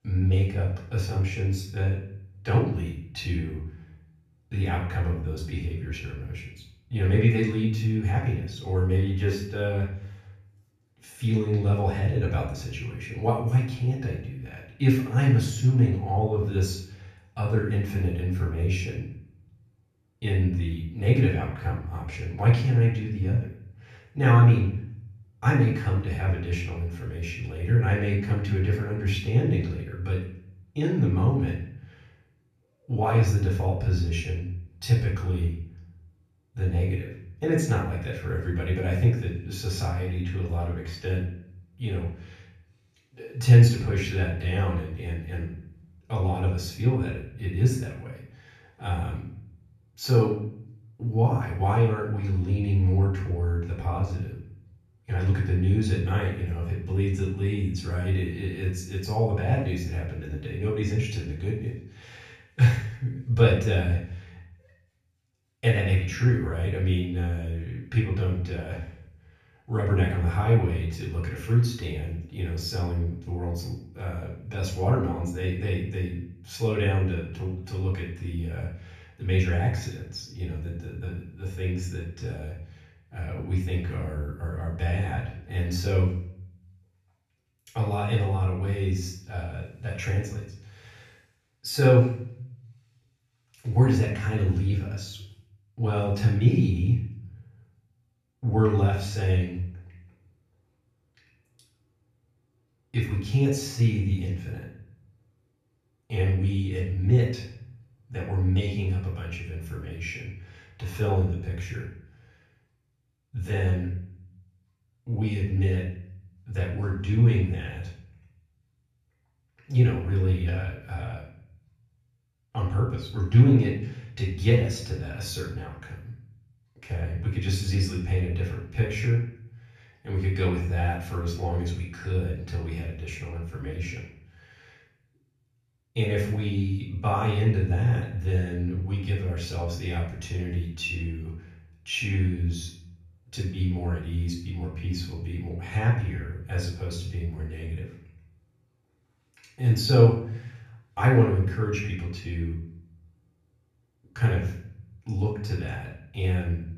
make up assumptions that don't lead to the outcome of those behaviors or emotions you know maybe they lead to happiness or maybe just uh feeling level headed about the situation why why can't i do that if i'm assuming all of this other infinite information in the negative outcome option why can't i do the other now i mean I may come to have additional information later, and I may come to a different understanding later. but in the moment, why is the default position typically the negative? And it's not like that for everybody, but I think that society, to a lot of extent, you know, tends to push that down, and, and, and a lot of us feel that it, it is that way. Um, so why? Why aren't we leaning more toward the positive? You know, i look at the news at night you know if it bleeds it leads right it, it's it's all the bad news that happened in the day nobody's interested in the good news but uh and that may be true right i mean uh people don't uh rubberneck on the highway to look at a fruit stand you know selling the world's uh best watermelons they they they slow down to to to look at the uh the major accidents you know the the the, the things that uh uh, we think are, are are bad, and so a lot in a lot of ways uh, that translates. So, where does that kind of leave us? Well, to me, we're left saying if we can't see the infinite, and we admit that we're making up a bunch of information to fill in the picture then we admit that we're doing that you know really uh, uh on purpose we're doing it to get us to that a certain outcome okay we could just as easily paint a different picture and we could go with that for as long as we could until we had additional information and if we buy into that then we give ourselves the opportunity to choose to be more at ease, be more peaceful, be more happier as opposed to being more negative. And so I want to encourage people to kind of look to that and